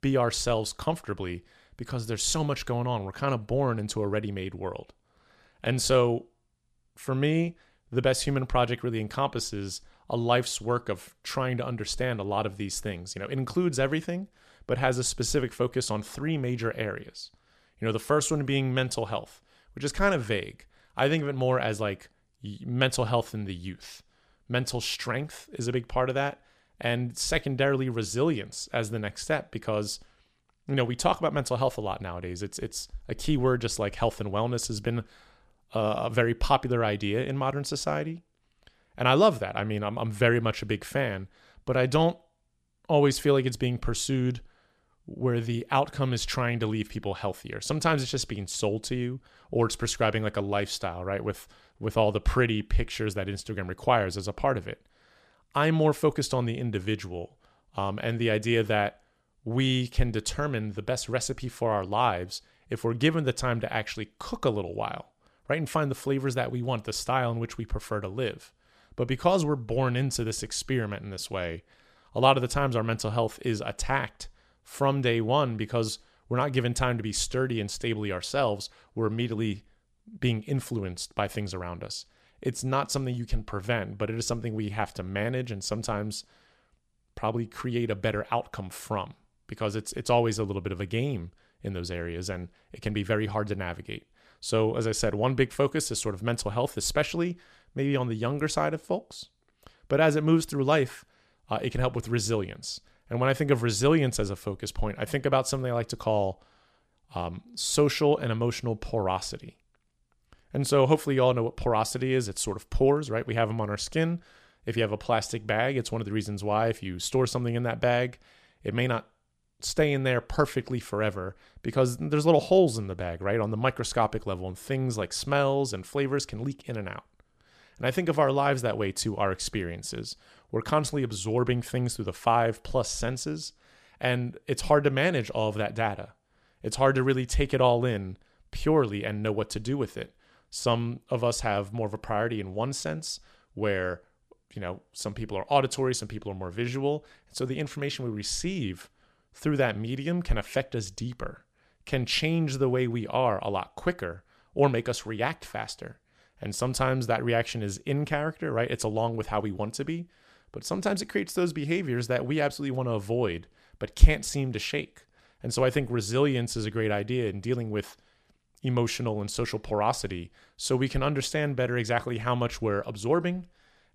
be ourselves comfortably because there's so much going on we're kind of born into a ready-made world and so for me the best human project really encompasses a life's work of trying to understand a lot of these things you know it includes everything but has a specific focus on three major areas you know the first one being mental health which is kind of vague i think of it more as like mental health in the youth mental strength is a big part of that and secondarily resilience as the next step because you know we talk about mental health a lot nowadays it's it's a key word just like health and wellness has been a, a very popular idea in modern society and i love that i mean I'm, I'm very much a big fan but i don't always feel like it's being pursued where the outcome is trying to leave people healthier sometimes it's just being sold to you or it's prescribing like a lifestyle right with with all the pretty pictures that instagram requires as a part of it i'm more focused on the individual um, and the idea that we can determine the best recipe for our lives if we're given the time to actually cook a little while right and find the flavors that we want the style in which we prefer to live but because we're born into this experiment in this way a lot of the times our mental health is attacked from day one, because we're not given time to be sturdy and stably ourselves, we're immediately being influenced by things around us. It's not something you can prevent, but it is something we have to manage and sometimes probably create a better outcome from because it's, it's always a little bit of a game in those areas and it can be very hard to navigate. So, as I said, one big focus is sort of mental health, especially maybe on the younger side of folks. But as it moves through life, uh, it can help with resilience. And when I think of resilience as a focus point, I think about something I like to call um, social and emotional porosity. And so, hopefully, you all know what porosity is. It's sort of pores, right? We have them on our skin. If you have a plastic bag, it's one of the reasons why, if you store something in that bag, it may not stay in there perfectly forever because there's little holes in the bag, right? On the microscopic level, and things like smells and flavors can leak in and out. And I think of our lives that way too, our experiences. We're constantly absorbing things through the five plus senses, and it's hard to manage all of that data. It's hard to really take it all in purely and know what to do with it. Some of us have more of a priority in one sense where, you know, some people are auditory, some people are more visual, and so the information we receive through that medium can affect us deeper, can change the way we are a lot quicker or make us react faster. And sometimes that reaction is in character, right? It's along with how we want to be. But sometimes it creates those behaviors that we absolutely want to avoid, but can't seem to shake. And so I think resilience is a great idea in dealing with emotional and social porosity so we can understand better exactly how much we're absorbing